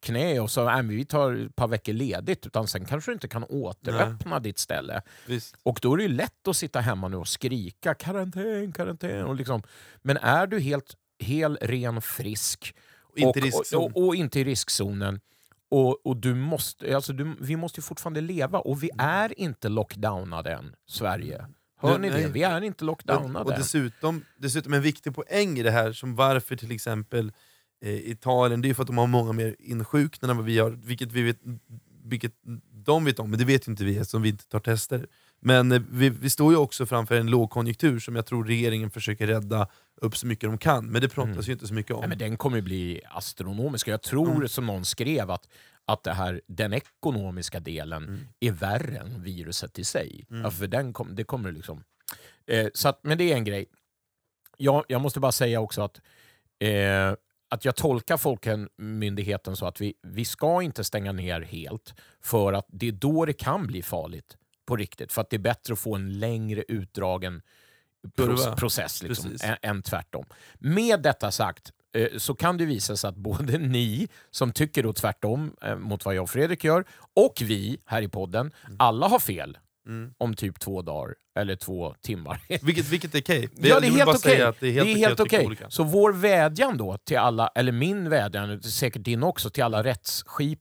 knä och så, nej, vi tar ett par veckor ledigt. Utan sen kanske du inte kan återöppna nej. ditt ställe. Visst. Och då är det ju lätt att sitta hemma nu och skrika, karantän, karantän. Och liksom. Men är du helt, helt ren, frisk och inte, riskzon. och, och, och inte i riskzonen, och, och du måste, alltså du, vi måste ju fortfarande leva, och vi är inte lockdownade än, Sverige. Mm. Hör ni det? Vi är inte lockdownade. Och dessutom, dessutom, en viktig poäng i det här, som varför till exempel Italien, det är ju för att de har många mer insjukna, än vad vi har, vilket, vi vet, vilket de vet om, men det vet ju inte vi eftersom vi inte tar tester. Men vi, vi står ju också framför en lågkonjunktur som jag tror regeringen försöker rädda upp så mycket de kan, men det pratas mm. ju inte så mycket om. Nej, men den kommer ju bli astronomisk. Jag tror, mm. som någon skrev, att att det här, den ekonomiska delen mm. är värre än viruset i sig. Mm. Ja, för den kom, det kommer liksom... Eh, så att, men det är en grej. Jag, jag måste bara säga också att, eh, att jag tolkar Folkhälsomyndigheten så att vi, vi ska inte stänga ner helt, för att det är då det kan bli farligt på riktigt. För att det är bättre att få en längre utdragen ja. pros, process än liksom, tvärtom. Med detta sagt, så kan det visa så att både ni, som tycker då tvärtom mot vad jag och Fredrik gör, och vi här i podden, alla har fel mm. om typ två dagar eller två timmar. Vilket, vilket är okej. Ja, det är jag helt, okay. det är helt det är okej. Helt okay. olika. Så vår vädjan, då till alla, eller min vädjan, säkert din också, till alla